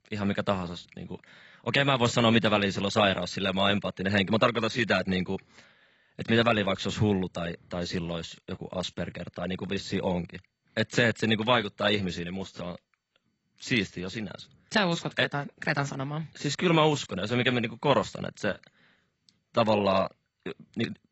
ihan mikä tahansa. Niin okei, okay, mä en voi sanoa, mitä väliin sillä on sairaus, sillä niin mä oon empaattinen henki. Mä tarkoitan sitä, että, niin kuin, että mitä väliin vaikka se olisi hullu tai, tai silloin olisi joku Asperger tai niin kuin vissiin onkin. Että se, että se niin kuin vaikuttaa ihmisiin, niin musta se on siisti jo sinänsä. Sä uskot Et, kretan, kretan, sanomaan. Siis kyllä mä uskon ja se, mikä mä niin kuin korostan, että se, Tavallaan niin